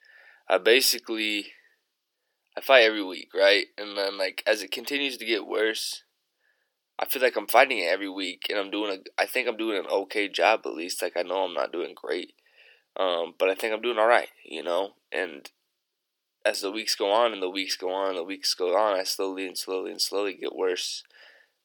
i basically i fight every week right and then like as it continues to get worse i feel like i'm fighting it every week and i'm doing a i think i'm doing an okay job at least like i know i'm not doing great um but i think i'm doing alright you know and as the weeks go on and the weeks go on and the weeks go on i slowly and slowly and slowly get worse